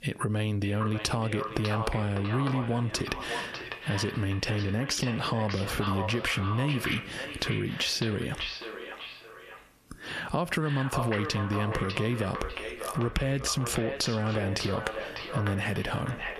It remained the only target the Empire really wanted, as it maintained an excellent harbor for the Egyptian navy to reach Syria. After a month of waiting, the Emperor gave up, repaired some forts around Antioch, and then headed home.